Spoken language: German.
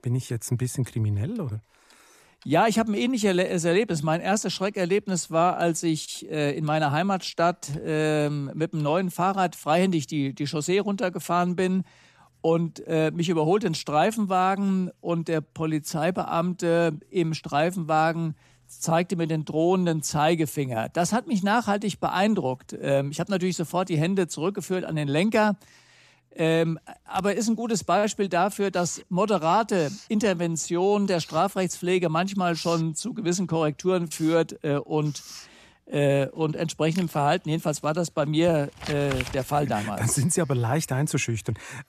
Bin ich jetzt ein bisschen kriminell oder? Ja, ich habe ein ähnliches Erlebnis. Mein erster Schreckerlebnis war, als ich in meiner Heimatstadt mit dem neuen Fahrrad freihändig die Chaussee runtergefahren bin und mich überholt in den Streifenwagen und der Polizeibeamte im Streifenwagen zeigte mir den drohenden Zeigefinger. Das hat mich nachhaltig beeindruckt. Ich habe natürlich sofort die Hände zurückgeführt an den Lenker. Aber ist ein gutes Beispiel dafür, dass moderate Intervention der Strafrechtspflege manchmal schon zu gewissen Korrekturen führt und und entsprechendem Verhalten jedenfalls war das bei mir äh, der Fall damals. Dann sind Sie aber leicht einzuschüchtern.